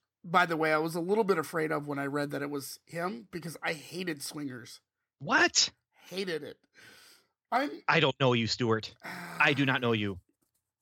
by the way, I was a little bit afraid of when I read that it was him because I hated Swingers. What? Hated it. I I don't know you, Stuart. Uh, I do not know you.